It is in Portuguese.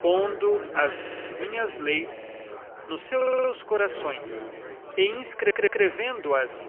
Pondo as minhas leis nos seus corações e inscrevendo-as